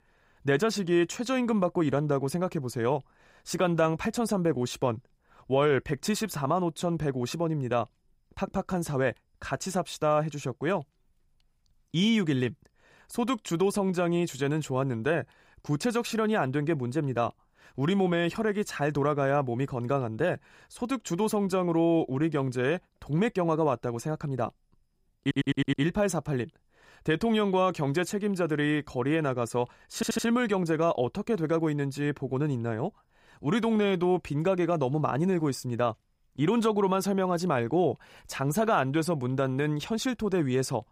내 자식이 최저임금 받고 일한다고 생각해 보세요. 시간당 8,350원, 월 174만 5,150원입니다. 팍팍한 사회, 같이 삽시다 해주셨고요. 2261님, 소득 주도 성장이 주제는 좋았는데, 구체적 실현이 안된게 문제입니다. 우리 몸에 혈액이 잘 돌아가야 몸이 건강한데 소득 주도 성장으로 우리 경제에 동맥 경화가 왔다고 생각합니다. 1848님. 대통령과 경제 책임자들이 거리에 나가서 실물 경제가 어떻게 돼가고 있는지 보고는 있나요? 우리 동네에도 빈 가게가 너무 많이 늘고 있습니다. 이론적으로만 설명하지 말고 장사가 안 돼서 문 닫는 현실토대 위에서